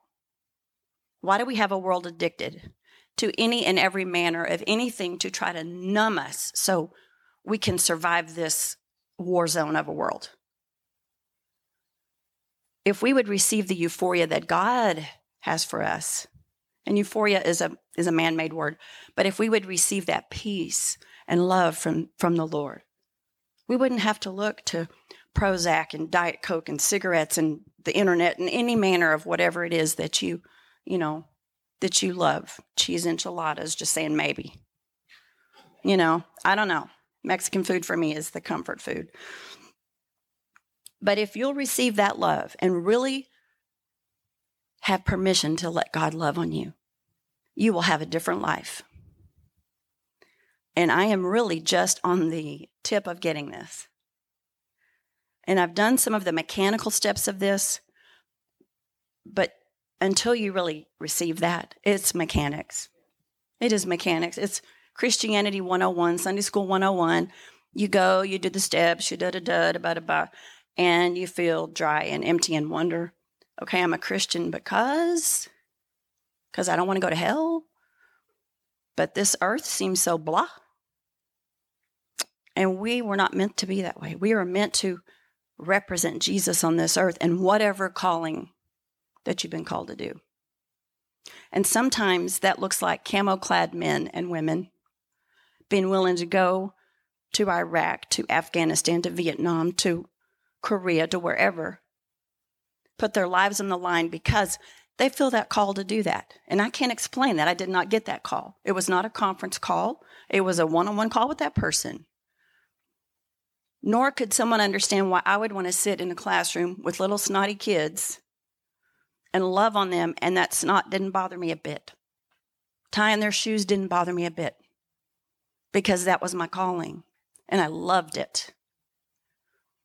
Why do we have a world addicted to any and every manner of anything to try to numb us so? we can survive this war zone of a world. If we would receive the euphoria that God has for us, and euphoria is a is a man made word, but if we would receive that peace and love from from the Lord, we wouldn't have to look to Prozac and Diet Coke and cigarettes and the internet and any manner of whatever it is that you, you know, that you love, cheese enchiladas, just saying maybe. You know, I don't know. Mexican food for me is the comfort food. But if you'll receive that love and really have permission to let God love on you, you will have a different life. And I am really just on the tip of getting this. And I've done some of the mechanical steps of this, but until you really receive that, it's mechanics. It is mechanics. It's christianity 101, sunday school 101, you go, you do the steps, you da-da-da-da-da-da, and you feel dry and empty and wonder, okay, i'm a christian because i don't want to go to hell. but this earth seems so blah. and we were not meant to be that way. we are meant to represent jesus on this earth and whatever calling that you've been called to do. and sometimes that looks like camo-clad men and women. Been willing to go to Iraq, to Afghanistan, to Vietnam, to Korea, to wherever. Put their lives on the line because they feel that call to do that. And I can't explain that. I did not get that call. It was not a conference call. It was a one-on-one call with that person. Nor could someone understand why I would want to sit in a classroom with little snotty kids and love on them. And that snot didn't bother me a bit. Tying their shoes didn't bother me a bit. Because that was my calling and I loved it.